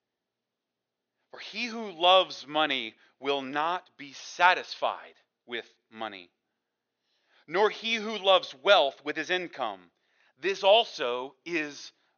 For he who loves money. Will not be satisfied with money, nor he who loves wealth with his income. This also is